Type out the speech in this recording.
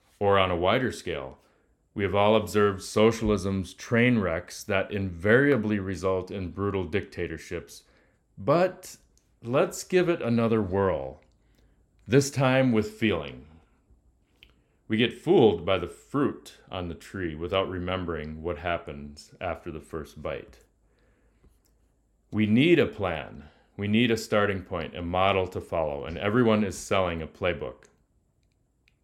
Or on a wider scale, we have all observed socialism's train wrecks that invariably result in brutal dictatorships. But let's give it another whirl, this time with feeling. We get fooled by the fruit on the tree without remembering what happens after the first bite. We need a plan, we need a starting point, a model to follow, and everyone is selling a playbook.